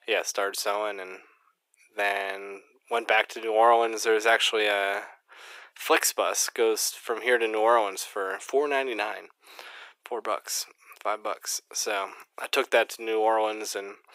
yeah started sewing and then went back to new orleans there's actually a flex bus goes from here to new orleans for $4.99 four bucks five bucks so i took that to new orleans and